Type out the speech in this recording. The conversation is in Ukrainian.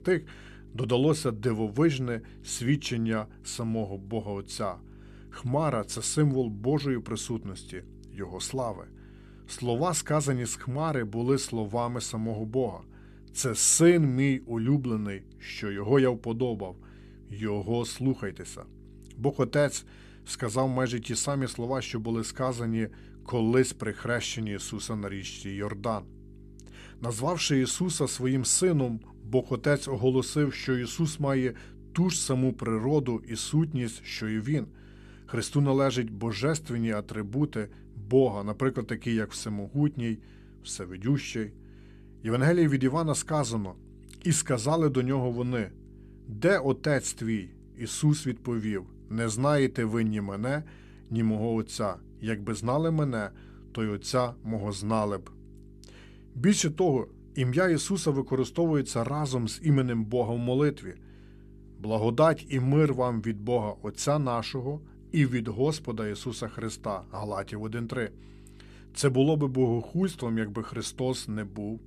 додалося дивовижне свідчення самого Бога Отця. Хмара це символ Божої присутності, Його слави. Слова сказані з Хмари були словами самого Бога. Це син мій улюблений, що Його я вподобав, Його слухайтеся. Бог Отець сказав майже ті самі слова, що були сказані колись при хрещенні Ісуса на річці Йордан. Назвавши Ісуса своїм Сином, Бог Отець оголосив, що Ісус має ту ж саму природу і сутність, що й він. Христу належать божественні атрибути Бога, наприклад, такі як Всемогутній, Всевидючий. Євангелії від Івана сказано, і сказали до нього вони де Отець твій? Ісус відповів Не знаєте ви ні мене, ні мого Отця. Якби знали мене, то й Отця мого знали б. Більше того, ім'я Ісуса використовується разом з іменем Бога в молитві. Благодать і мир вам від Бога Отця нашого. І від Господа Ісуса Христа, Галатів 1.3 Це було би богохульством, якби Христос не був